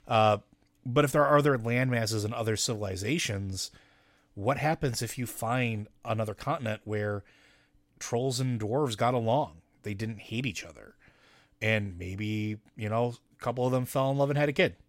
but if there are other land masses and other civilizations, what happens if you find another continent where trolls and dwarves got along? They didn't hate each other, and maybe you know a couple of them fell in love and had a kid.